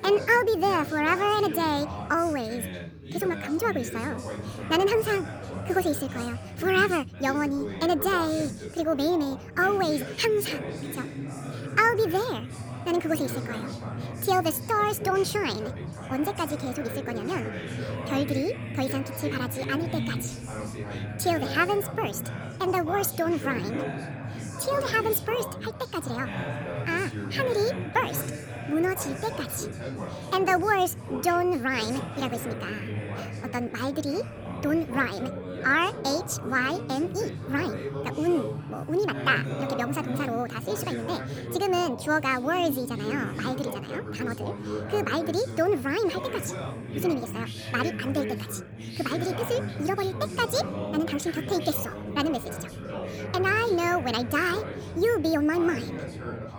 And I'll be there forever and a day, always. 계속 막 강조하고 있어요. 나는 항상 그곳에 있을 거예요 (forever) 영원히 (and a day) 그리고 매일매일 (always) 항상 그쵸 (I'll be there) 나는 그곳에 있을 거예요 (till the stars don't shine) 언제까지 계속 있을 거냐면 별들이 더 이상 빛을 발하지 않을 때까지 (till the heavens burst) (and the w o r s don't rhyme) Till the heavens burst 할 때까지래요. 아, 하늘이 burst 무너질 때까지. And the words don't rhyme이라고 했으니까 어떤 말들이 don't rhyme, R H Y M E rhyme, 그러니까 운. 뭐, 운이 맞다. 이렇게 명사, 동사로 다 쓰일 수가 있는데, 지금은 주어가 words이잖아요. 말들이잖아요. 단어들. 그 말들이 don't rhyme 할 때까지. 무슨 의미겠어요? 말이 안될 때까지. 그 말들이 뜻을 잃어버릴 때까지 나는 당신 곁에 있겠소. 라는 메시지죠. And I know when I die, you'll be on my mind.